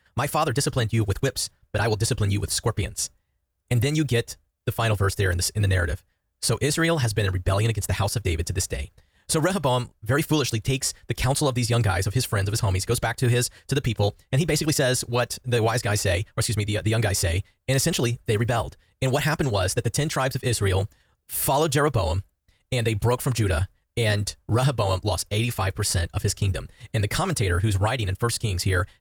My father disciplined you with whips, but I will discipline you with scorpions. And then you get the final verse there in, this, in the narrative. So Israel has been in rebellion against the house of David to this day. So Rehoboam very foolishly takes the counsel of these young guys, of his friends, of his homies, he goes back to his, to the people. And he basically says what the wise guys say, or excuse me, the, uh, the young guys say. And essentially, they rebelled. And what happened was that the 10 tribes of Israel followed Jeroboam and they broke from Judah. And Rehoboam lost 85% of his kingdom. And the commentator who's writing in 1 Kings here